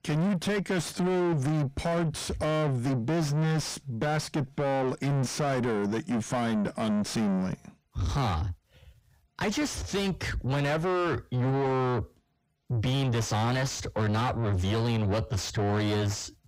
Can you take us through the parts of the business basketball insider that you find unseemly? Huh. I just think whenever you're being dishonest or not revealing what the story is,